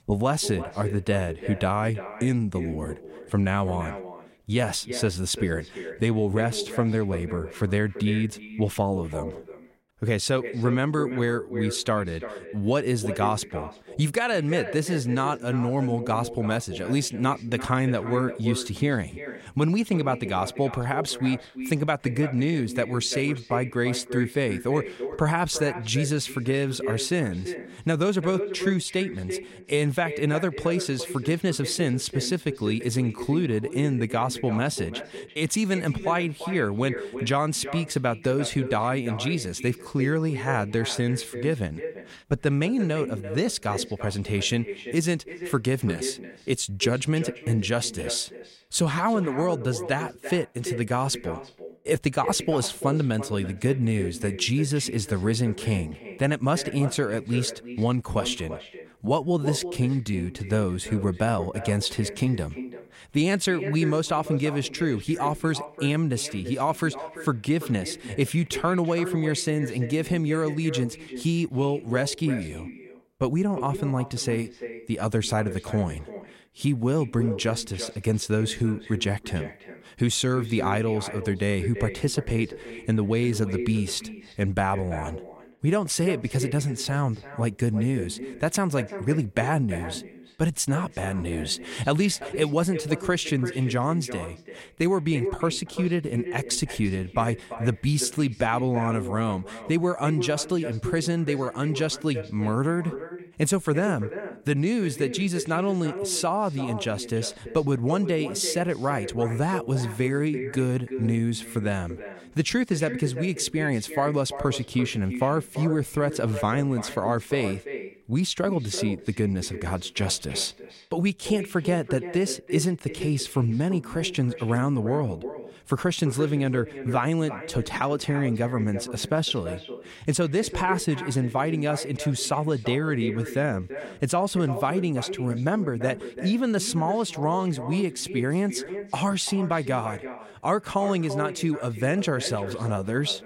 Blessed are the dead who die in the Lord from now on. Yes, says the Spirit, they will rest from their labor, for their deeds will follow them. Okay, so remember where we started. What is the gospel? You've got to admit, this is not a normal gospel message, at least not the kind that we're used to hearing. When we think about the gospel, perhaps we think about the good news that we're saved by grace through faith, or perhaps that Jesus forgives our sins. Now, those are both true statements. In fact, in other places, forgiveness of sins specifically is included in the gospel message. It's even implied here when John speaks about those who die in Jesus, they've clearly had their sins forgiven. But the main note of this gospel presentation isn't forgiveness, it's judgment and justice. So, how in the world does that fit into the gospel? If the gospel is fundamentally the good news that Jesus is the risen king, then it must answer at least one question What will this king do to those who rebel against his kingdom? The answer we most often give is true. He offers amnesty. He offers forgiveness. If you turn away from your sins and give him your allegiance, he will rescue you. But we don't often like to say the other side of the coin. He will bring justice against those who reject him, who serve the idols of their day, who participate in the ways of the beast in Babylon. We don't say it because it doesn't sound like good news, that sounds like really bad news. But it's not bad news. At least it wasn't to the Christians in John's day. They were being persecuted and executed by the beastly Babylon of Rome. They were unjustly imprisoned. They were unjustly murdered. And so for them, the news that Jesus not only saw the injustice, but would one day set it right, well, that was very good news for them. The truth is that because we experience far less persecution and far fewer threats of violence for our faith, we struggle to see the goodness of God's justice. But we can't forget that this isn't the case for many Christians around the world, for Christians living under violent, totalitarian governments, especially. And so this passage is inviting us into solidarity with them. It's also inviting us to remember that even the smallest wrongs we experience are seen by God. Our calling is not to avenge ourselves on others,